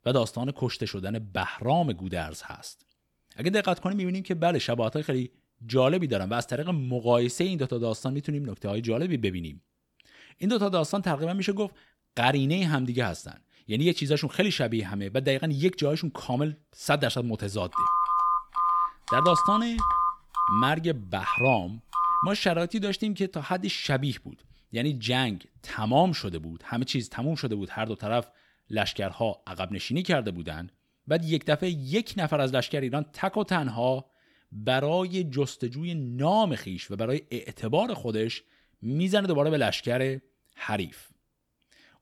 و داستان کشته شدن بهرام گودرز هست اگه دقت کنیم میبینیم که بله شباهت خیلی جالبی دارن و از طریق مقایسه این دوتا داستان میتونیم نکته های جالبی ببینیم این دوتا داستان تقریبا میشه گفت قرینه هم دیگه هستن یعنی یه چیزاشون خیلی شبیه همه و دقیقا یک جایشون کامل صد درصد متضاده در داستان مرگ بهرام ما شرایطی داشتیم که تا حد شبیه بود یعنی جنگ تمام شده بود همه چیز تمام شده بود هر دو طرف لشکرها عقب نشینی کرده بودند، بعد یک دفعه یک نفر از لشکر ایران تک و تنها برای جستجوی نام خیش و برای اعتبار خودش میزنه دوباره به لشکر حریف